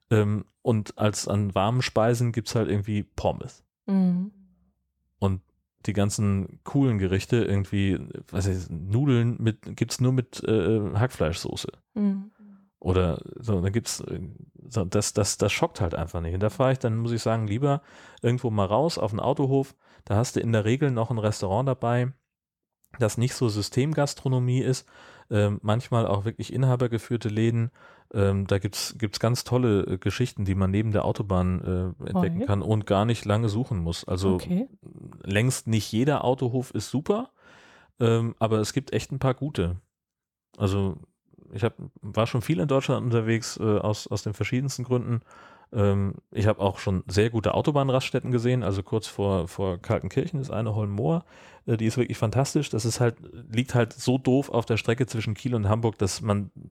Und als an warmen Speisen gibt es halt irgendwie Pommes. Mhm. Und die ganzen coolen Gerichte irgendwie, was weiß ich, Nudeln mit, gibt's nur mit, äh, Hackfleischsoße. Mhm. Oder so, da gibt's, so, das, das, das, schockt halt einfach nicht. Und da fahr ich dann, muss ich sagen, lieber irgendwo mal raus auf den Autohof. Da hast du in der Regel noch ein Restaurant dabei das nicht so Systemgastronomie ist, ähm, manchmal auch wirklich Inhabergeführte Läden. Ähm, da gibt es ganz tolle äh, Geschichten, die man neben der Autobahn äh, entdecken okay. kann und gar nicht lange suchen muss. Also okay. längst nicht jeder Autohof ist super, ähm, aber es gibt echt ein paar gute. Also ich hab, war schon viel in Deutschland unterwegs äh, aus, aus den verschiedensten Gründen. Ich habe auch schon sehr gute Autobahnraststätten gesehen. Also kurz vor vor ist eine Holmohr, Die ist wirklich fantastisch. Das ist halt liegt halt so doof auf der Strecke zwischen Kiel und Hamburg, dass man